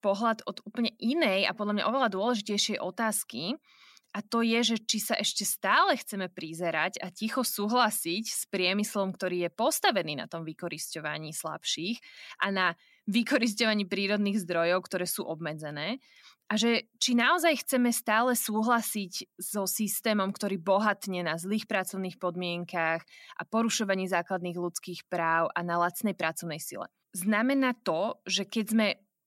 pohľad od úplne inej a podľa mňa oveľa dôležitejšej otázky, a to je, že či sa ešte stále chceme prizerať a ticho súhlasiť s priemyslom, ktorý je postavený na tom vykorisťovaní slabších a na vykorisťovaní prírodných zdrojov, ktoré sú obmedzené. A že či naozaj chceme stále súhlasiť so systémom, ktorý bohatne na zlých pracovných podmienkách a porušovaní základných ľudských práv a na lacnej pracovnej sile. Znamená to, že keď sme